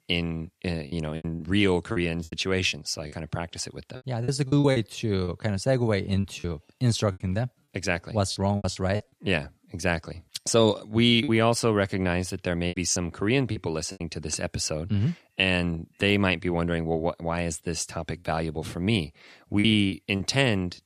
in, in you know in real Korean situations. So I kind of practice it with them. Yeah, this is a good way to kind of segue into instructing them exactly what's wrong, what's right. Yeah, exactly. So, we, we also recognize that there may be some Korean people listening to this episode mm-hmm. and they might be wondering, well, wh- why is this topic valuable for me? We intend